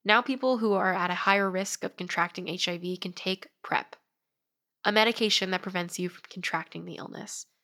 Now, people who are at a higher risk of contracting HIV can take PrEP, a medication that prevents you from contracting the illness.